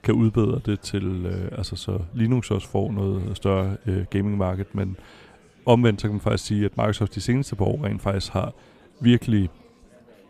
kan, udbedre det til, øh, altså så Linux også får noget større øh, gaming-marked, men omvendt så kan man faktisk sige, at Microsoft de seneste par år rent faktisk har virkelig